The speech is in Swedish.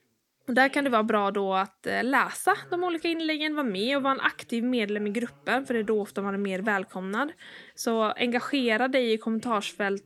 Och där kan det vara bra då att läsa de olika inläggen, vara med och vara en aktiv medlem i gruppen för det är då ofta man är mer välkomnad. Så engagera dig i